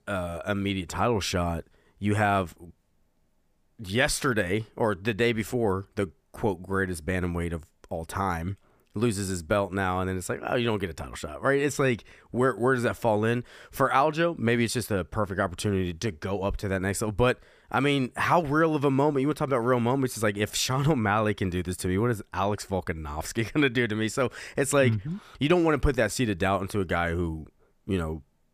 an uh, immediate title shot? You have Yesterday or the day before, the quote greatest bantamweight of all time loses his belt now, and then it's like, oh, you don't get a title shot, right? It's like, where where does that fall in for Aljo? Maybe it's just a perfect opportunity to go up to that next level. But I mean, how real of a moment? You want to talk about real moments? It's like if Sean O'Malley can do this to me, what is Alex Volkanovsky gonna do to me? So it's like mm-hmm. you don't want to put that seed of doubt into a guy who you know